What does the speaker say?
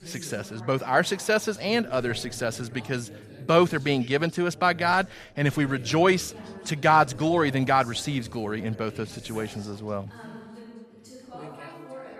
successes, both our successes and other successes, because both are being given to us by God, and if we rejoice to God's glory, then God receives glory in both those situations as well.